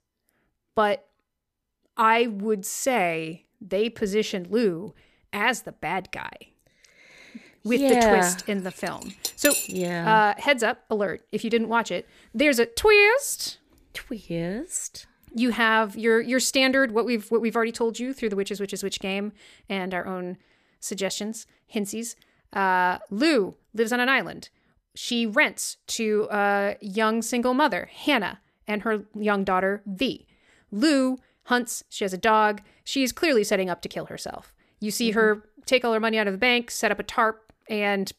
but I would say they positioned Lou as the bad guy with yeah. the twist in the film. So yeah, uh, heads up, alert, if you didn't watch it, there's a twist. Twist. You have your your standard, what we've what we've already told you through the Witches Witches Witch game and our own Suggestions, hintsies. Uh, Lou lives on an island. She rents to a young single mother, Hannah and her young daughter, V. Lou hunts, she has a dog. She is clearly setting up to kill herself. You see mm-hmm. her take all her money out of the bank, set up a tarp, and